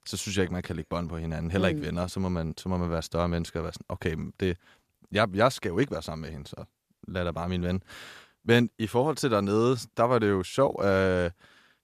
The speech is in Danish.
så, synes jeg ikke, man kan lægge bånd på hinanden. Heller ikke mm. venner. Så må, man, så må, man, være større mennesker og være sådan, okay, det, jeg, jeg skal jo ikke være sammen med hende, så lad dig bare min ven. Men i forhold til dernede, der var det jo sjovt, at